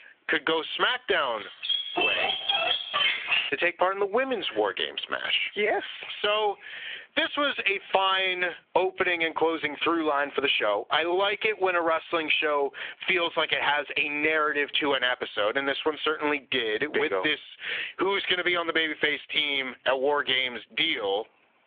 could go SmackDown way yeah, to take part in the women's War Games match. Yes. So,. This was a fine opening and closing through line for the show. I like it when a wrestling show feels like it has a narrative to an episode, and this one certainly did, Bingo. with this who's gonna be on the babyface team at War Games deal.